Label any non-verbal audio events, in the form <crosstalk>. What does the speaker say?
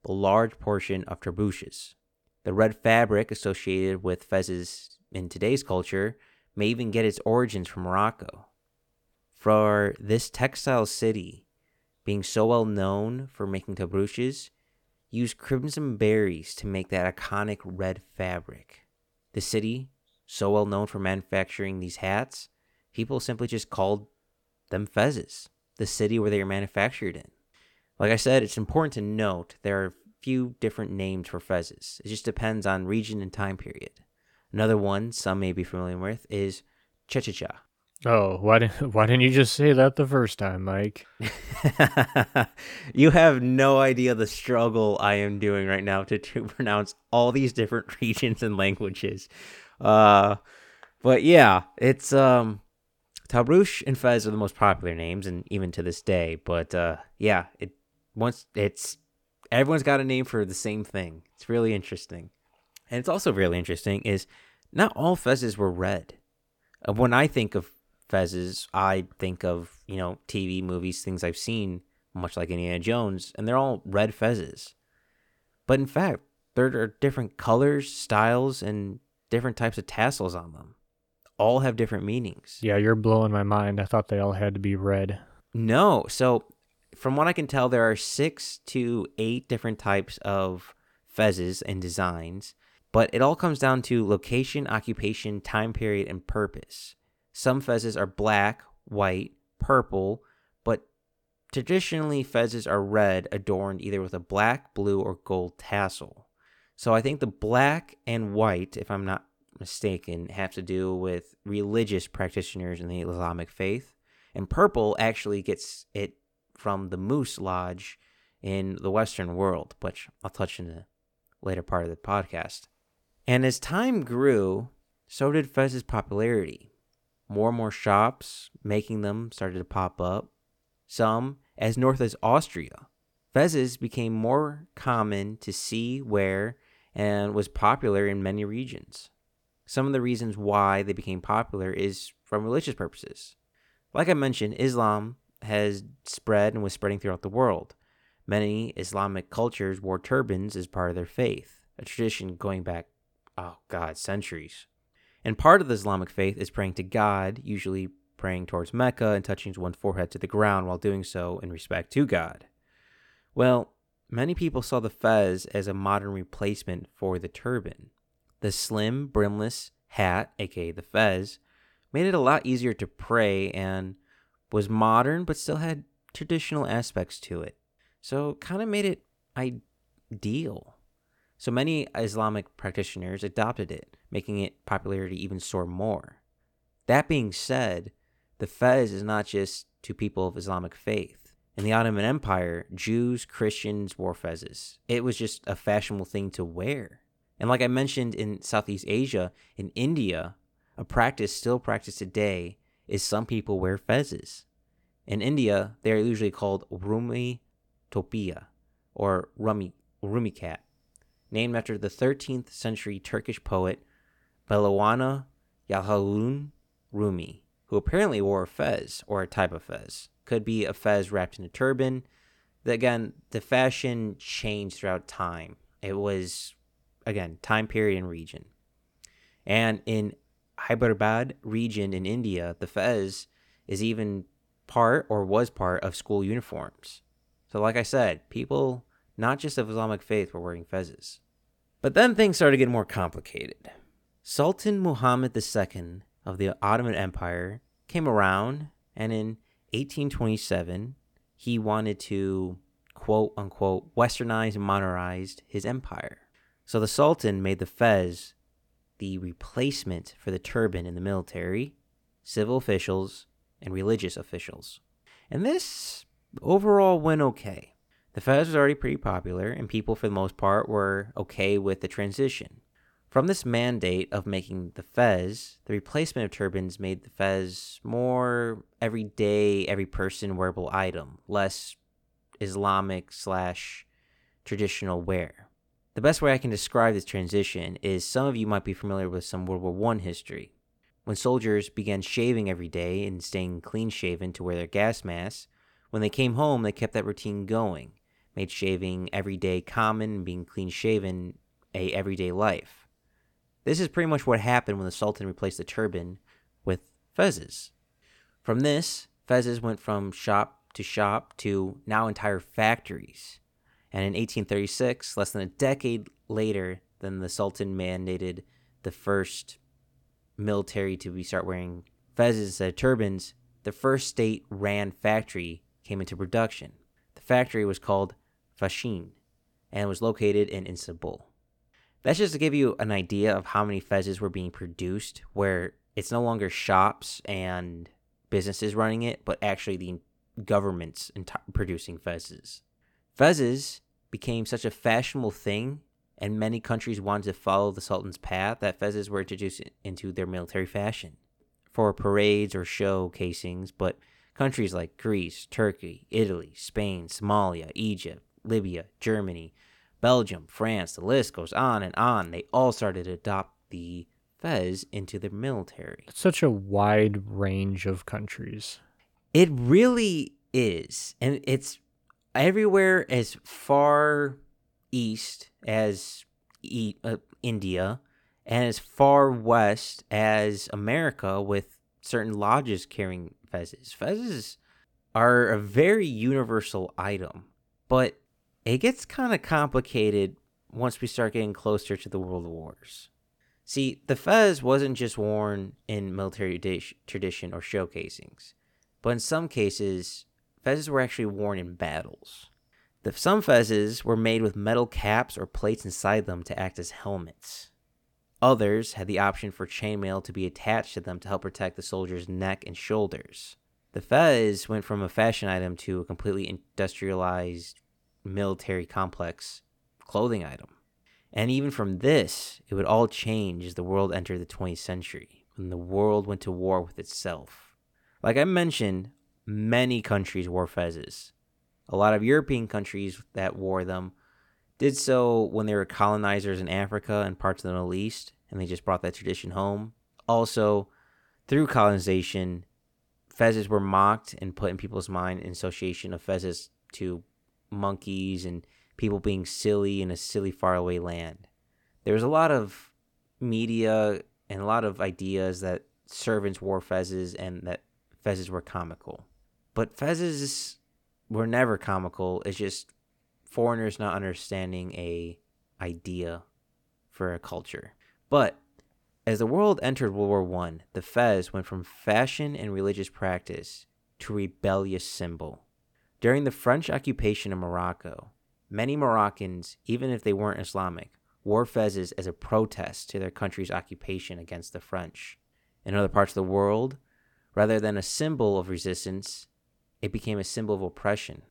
a large portion of terbouhas. The red fabric associated with fezes in today's culture may even get its origins from Morocco. For this textile city, being so well known for making tabuches, used crimson berries to make that iconic red fabric. The city, so well known for manufacturing these hats, people simply just called them fezzes. The city where they are manufactured in. Like I said, it's important to note there are a few different names for fezzes. It just depends on region and time period. Another one some may be familiar with is Cha-Cha-Cha. Oh, why didn't why didn't you just say that the first time, Mike? <laughs> you have no idea the struggle I am doing right now to, to pronounce all these different regions and languages. Uh, but yeah, it's um, Tabruch and Fez are the most popular names, and even to this day. But uh, yeah, it once it's everyone's got a name for the same thing. It's really interesting, and it's also really interesting is not all Fezes were red. When I think of Fezzes, I think of, you know, TV, movies, things I've seen, much like Indiana Jones, and they're all red fezzes. But in fact, there are different colors, styles, and different types of tassels on them. All have different meanings. Yeah, you're blowing my mind. I thought they all had to be red. No. So, from what I can tell, there are six to eight different types of fezzes and designs, but it all comes down to location, occupation, time period, and purpose. Some fezes are black, white, purple, but traditionally fezes are red adorned either with a black, blue, or gold tassel. So I think the black and white, if I'm not mistaken, have to do with religious practitioners in the Islamic faith. And purple actually gets it from the moose lodge in the Western world, which I'll touch in a later part of the podcast. And as time grew, so did Fez's popularity more and more shops making them started to pop up some as north as austria fezes became more common to see wear and was popular in many regions some of the reasons why they became popular is from religious purposes like i mentioned islam has spread and was spreading throughout the world many islamic cultures wore turbans as part of their faith a tradition going back oh god centuries and part of the Islamic faith is praying to God, usually praying towards Mecca and touching one's forehead to the ground while doing so in respect to God. Well, many people saw the fez as a modern replacement for the turban. The slim, brimless hat, aka the fez, made it a lot easier to pray and was modern but still had traditional aspects to it. So, kind of made it ideal. So many Islamic practitioners adopted it, making its popularity even soar more. That being said, the fez is not just to people of Islamic faith. In the Ottoman Empire, Jews, Christians wore fezes. It was just a fashionable thing to wear. And like I mentioned in Southeast Asia, in India, a practice still practiced today is some people wear fezes. In India, they are usually called rumi topia or rumi cat. Named after the 13th century Turkish poet Belawana Yahalun Rumi, who apparently wore a fez or a type of fez. Could be a fez wrapped in a turban. Again, the fashion changed throughout time. It was, again, time period and region. And in Hyderabad region in India, the fez is even part or was part of school uniforms. So, like I said, people. Not just of Islamic faith were wearing fezes. But then things started to get more complicated. Sultan Muhammad II of the Ottoman Empire came around and in 1827 he wanted to quote unquote westernize and modernize his empire. So the Sultan made the fez the replacement for the turban in the military, civil officials, and religious officials. And this overall went okay. The fez was already pretty popular, and people, for the most part, were okay with the transition. From this mandate of making the fez, the replacement of turbans made the fez more everyday, every person wearable item, less Islamic slash traditional wear. The best way I can describe this transition is some of you might be familiar with some World War I history. When soldiers began shaving every day and staying clean shaven to wear their gas masks, when they came home, they kept that routine going made shaving everyday common, being clean-shaven a everyday life. This is pretty much what happened when the Sultan replaced the turban with fezes. From this, fezes went from shop to shop to now entire factories. And in 1836, less than a decade later than the Sultan mandated the first military to start wearing fezes instead of turbans, the first state-ran factory came into production factory was called Fashin, and was located in Istanbul. That's just to give you an idea of how many fezes were being produced, where it's no longer shops and businesses running it, but actually the governments inti- producing fezes. Fezes became such a fashionable thing, and many countries wanted to follow the Sultan's path that fezes were introduced into their military fashion for parades or show casings, but... Countries like Greece, Turkey, Italy, Spain, Somalia, Egypt, Libya, Germany, Belgium, France—the list goes on and on. They all started to adopt the fez into their military. It's such a wide range of countries. It really is, and it's everywhere, as far east as e- uh, India, and as far west as America, with certain lodges carrying. Fezes. fezes are a very universal item, but it gets kind of complicated once we start getting closer to the World Wars. See, the fez wasn't just worn in military tradition or showcasings, but in some cases, fezes were actually worn in battles. The some fezes were made with metal caps or plates inside them to act as helmets. Others had the option for chainmail to be attached to them to help protect the soldier's neck and shoulders. The fez went from a fashion item to a completely industrialized military complex clothing item. And even from this, it would all change as the world entered the 20th century, when the world went to war with itself. Like I mentioned, many countries wore fezes. A lot of European countries that wore them did so when they were colonizers in Africa and parts of the Middle East and they just brought that tradition home also through colonization fezes were mocked and put in people's mind in association of Fezzes to monkeys and people being silly in a silly faraway land there was a lot of media and a lot of ideas that servants wore fezes and that fezes were comical but fezes were never comical it's just foreigners not understanding a idea for a culture but as the world entered world war i the fez went from fashion and religious practice to rebellious symbol during the french occupation of morocco many moroccans even if they weren't islamic wore fezes as a protest to their country's occupation against the french in other parts of the world rather than a symbol of resistance it became a symbol of oppression